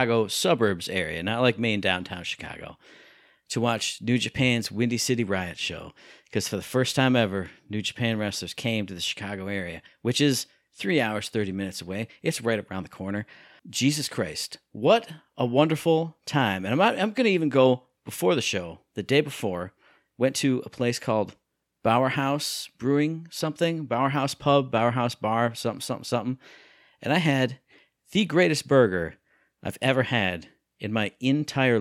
suburbs area, not like main downtown Chicago, to watch New Japan's Windy City Riot show. Because for the first time ever, New Japan wrestlers came to the Chicago area, which is three hours, 30 minutes away. It's right around the corner. Jesus Christ, what a wonderful time. And I'm, I'm going to even go before the show, the day before, went to a place called Bower House Brewing something, Bauer House Pub, Bauer House Bar, something, something, something and i had the greatest burger i've ever had in my entire